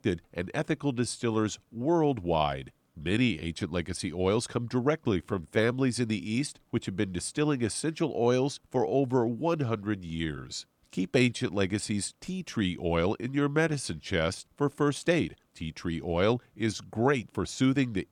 and ethical distillers worldwide. Many Ancient Legacy oils come directly from families in the East which have been distilling essential oils for over 100 years. Keep Ancient Legacy's tea tree oil in your medicine chest for first aid. Tea tree oil is great for soothing the